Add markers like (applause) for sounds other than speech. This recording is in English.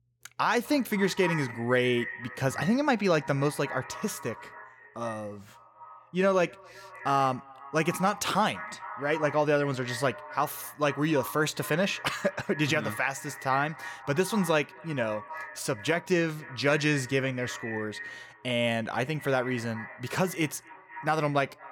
I think figure skating is great because I think it might be like the most like artistic of you know, like um, like it's not timed, right? Like all the other ones are just like how like were you the first to finish? (laughs) Did you have mm-hmm. the fastest time? But this one's like, you know, subjective judges giving their scores. And I think for that reason, because it's now that I'm like,